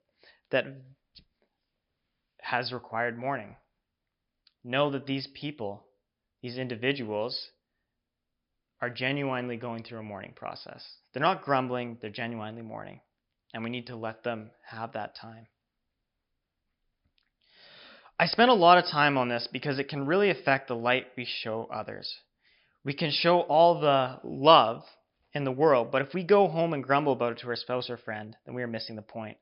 that has required mourning. Know that these people, these individuals are genuinely going through a mourning process. They're not grumbling, they're genuinely mourning. And we need to let them have that time. I spent a lot of time on this because it can really affect the light we show others. We can show all the love in the world, but if we go home and grumble about it to our spouse or friend, then we are missing the point